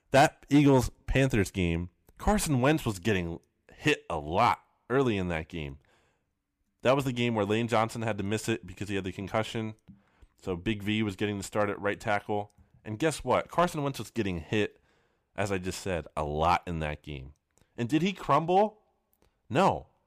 that Eagles Panthers game. Carson Wentz was getting hit a lot early in that game. That was the game where Lane Johnson had to miss it because he had the concussion. So Big V was getting the start at right tackle. And guess what? Carson Wentz was getting hit, as I just said, a lot in that game. And did he crumble? No.